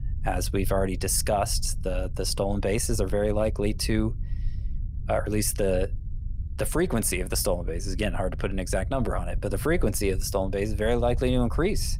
as we've already discussed, the the stolen bases are very likely to or at least the the frequency of the stolen bases, again, hard to put an exact number on it, but the frequency of the stolen bases is very likely to increase